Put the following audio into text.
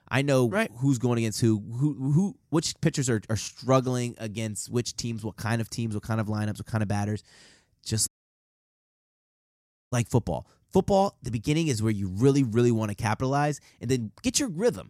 I know right. who's going against who, who who which pitchers are, are struggling against which teams, what kind of teams, what kind of lineups, what kind of batters. Just like football. Football, the beginning is where you really, really want to capitalize and then get your rhythm.